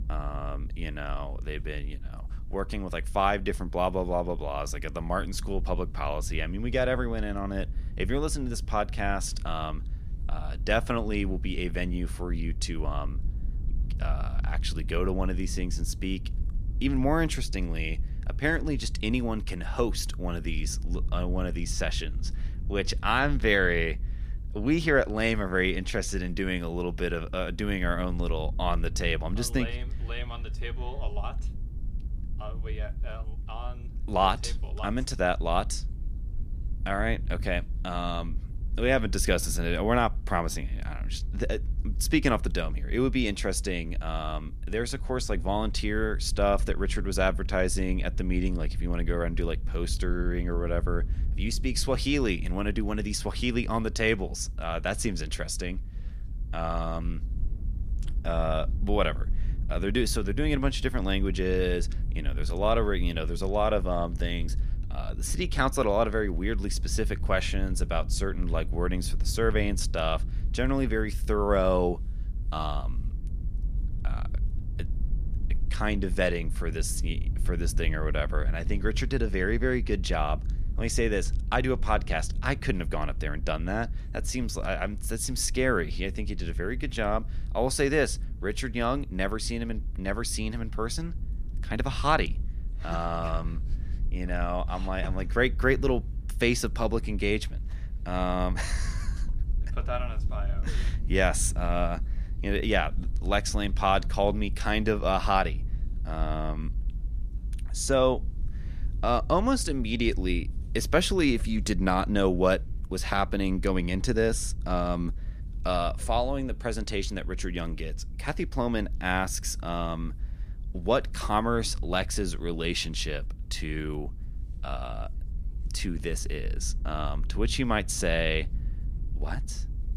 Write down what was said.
Um, you know, they've been you know working with like five different blah blah blah blah blahs. Like at the Martin School of Public Policy. I mean, we got everyone in on it. If you're listening to this podcast, um, uh, definitely will be a venue for you to um, uh, actually go to one of these things and speak. Even more interestingly, apparently, just anyone can host one of these uh, one of these sessions. Which I'm very, we here at Lame are very interested in doing a little bit of uh, doing our own little on the table. I'm just are thinking, lame, lame on the table a lot. Are we at, uh, on? Lot. The table a lot. I'm into that lot. All right. Okay. Um... We haven't discussed this, and we're not promising. It. I don't know. Just uh, speaking off the dome here, it would be interesting. Um, there's, of course, like volunteer stuff that Richard was advertising at the meeting. Like, if you want to go around and do like postering or whatever, if you speak Swahili and want to do one of these Swahili on the tables, uh, that seems interesting. Um, uh, but whatever, uh, they're doing. So they're doing it in a bunch of different languages. You know, there's a lot of you know, there's a lot of um, things. Uh, the city council had a lot of very weirdly specific questions about certain like wordings for the survey and stuff. Generally, very thorough um, uh, a, a kind of vetting for this for this thing or whatever. And I think Richard did a very very good job. Let me say this: I do a podcast. I couldn't have gone up there and done that. That seems I, I'm, that seems scary. He, I think he did a very good job. I will say this: Richard Young, never seen him in never seen him in person. Kind of a hottie. Um, You know, I'm like I'm like great, great little face of public engagement. Um, Put that on his bio. Yes. Uh. You know, yeah. Lex Lane Pod called me kind of a hottie. Um. So, uh, almost immediately, especially if you did not know what was happening going into this, um, uh, following the presentation that Richard Young gets, Kathy Ploman asks. Um, what commerce Lex's relationship to uh, to this is um, to which you might say, what